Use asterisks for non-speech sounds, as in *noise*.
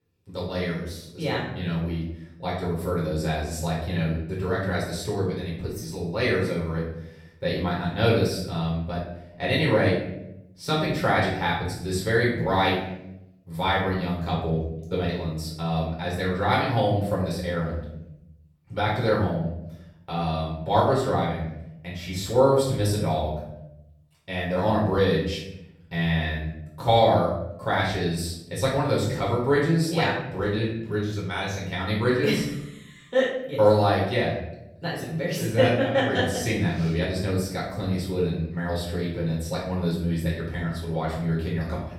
the layers. Is yeah. What, you know, we like to refer to those as it's like you know the director has the story, but then he puts these little layers over it that you might not notice. Um, but at any rate, something tragic happens to this very bright, vibrant young couple, the Maitlands, um, as they're driving home from this errand back to their home. Um, Barbara's driving. And she swerves to miss a dog and they're on a bridge and the car crashes. It's like one of those covered bridges. Like yeah. Bridge, bridges of Madison County bridges. *laughs* yes. Or like, yeah. Nice is, comparison. Is that, I've never even *laughs* seen that movie. I just know it's got Clint Eastwood and Meryl Streep. And it's like one of those movies that your parents would watch when you were a kid and you're